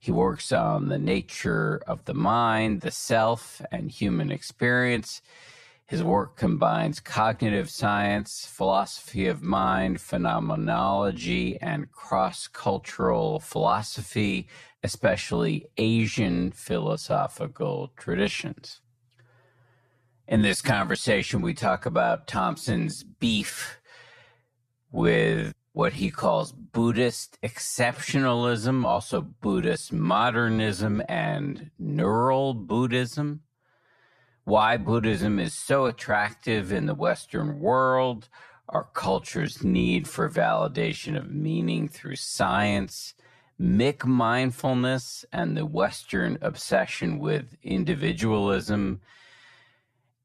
He works on the nature of the mind, the self, and human experience. His work combines cognitive science, philosophy of mind, phenomenology, and cross cultural philosophy, especially Asian philosophical traditions. In this conversation, we talk about Thompson's beef with what he calls Buddhist exceptionalism, also Buddhist modernism and neural Buddhism. Why Buddhism is so attractive in the Western world? Our culture's need for validation of meaning through science, Mick mindfulness, and the Western obsession with individualism,